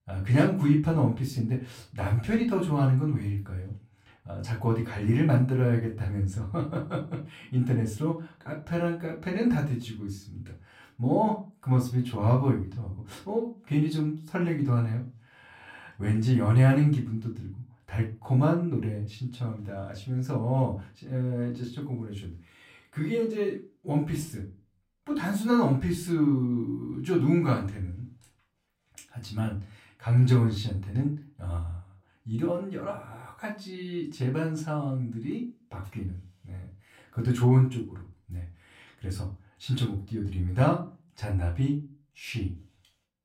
그냥 구입한 원피스인데 남편이 더 좋아하는 건 왜일까요? 자꾸 어디 갈 일을 만들어야겠다면서 인터넷으로 카페랑 카페는 다 뒤지고 있습니다 뭐그 모습이 좋아 보이기도 하고 어, 괜히 좀 설레기도 하네요 왠지 연애하는 기분도 들고, 달콤한 노래 신청합니다. 아시면서, 이제 신청곡 보내주셨는데. 그게 이제, 원피스. 뭐, 단순한 원피스죠. 누군가한테는. 하지만, 강정은 씨한테는, 아, 이런 여러 가지 재반 상황들이 바뀌는, 네. 그것도 좋은 쪽으로, 네. 그래서, 신청곡 띄워드립니다. 잔나비, 쉬.